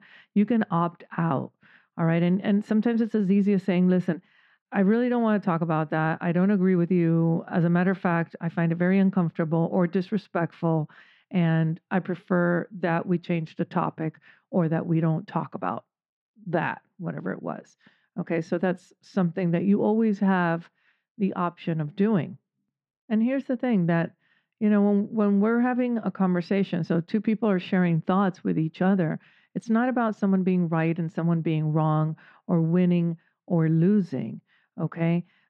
You can opt out. All right. And, and sometimes it's as easy as saying, listen, I really don't want to talk about that. I don't agree with you. As a matter of fact, I find it very uncomfortable or disrespectful. And I prefer that we change the topic or that we don't talk about that. Whatever it was, okay, so that 's something that you always have the option of doing and here 's the thing that you know when, when we 're having a conversation, so two people are sharing thoughts with each other it 's not about someone being right and someone being wrong or winning or losing, okay,